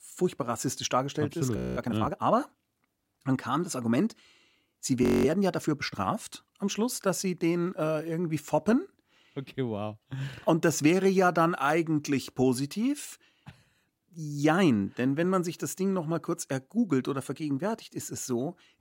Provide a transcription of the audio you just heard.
furchtbar rassistisch dargestellt Absolut, ist, gar keine Frage. Ja. Aber dann kam das Argument: Sie werden ja dafür bestraft am Schluss, dass sie den irgendwie foppen. Okay, wow. Und das wäre ja dann eigentlich positiv? Jein, denn wenn man sich das Ding noch mal kurz ergoogelt oder vergegenwärtigt, ist es so: